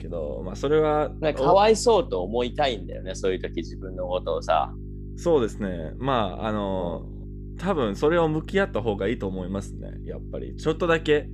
どまあそれはなんか,かわいそうと思いたいんだよねそういう時自分のことをさそうですねまああの、うん、多分それを向き合った方がいいと思いますねやっぱりちょっとだけ